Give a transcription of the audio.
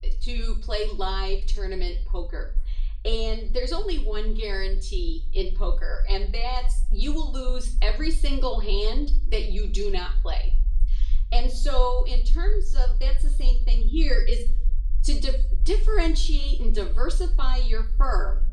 to play live tournament poker. And there's only one guarantee in poker, and that's you will lose every single hand that you do not play and so in terms of that's the same thing here is to dif- differentiate and diversify your firm